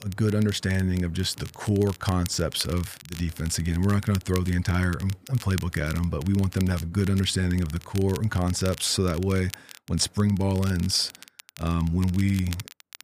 a good understanding of just the core concepts of the defense. Again, we're not going to throw the entire playbook at them, but we want them to have a good understanding of the core and concepts so that way when spring ball ends, um, when we